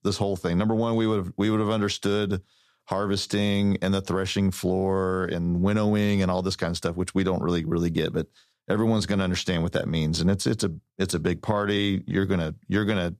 this whole thing number one we would have we would have understood harvesting and the threshing floor and winnowing and all this kind of stuff which we don't really really get but everyone's gonna understand what that means and it's it's a it's a big party you're gonna you're gonna